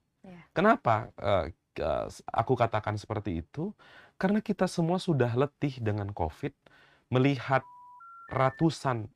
ya. Kenapa uh, uh, Aku katakan seperti itu Karena kita semua sudah letih dengan COVID Melihat ratusan